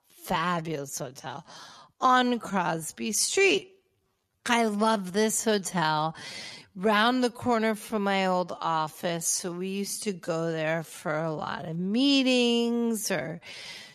fabulous hotel on Crosby Street. I love this hotel, round the corner from my old office. So we used to go there for a lot of meetings or